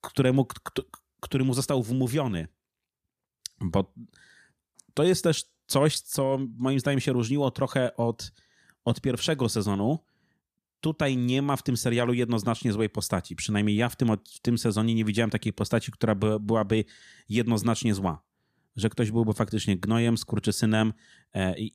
który mu któremu został wymówiony. Bo to jest też coś, co moim zdaniem się różniło trochę od, od pierwszego sezonu. Tutaj nie ma w tym serialu jednoznacznie złej postaci. Przynajmniej ja w tym, w tym sezonie nie widziałem takiej postaci, która byłaby jednoznacznie zła. Że ktoś byłby faktycznie gnojem, skurczysynem i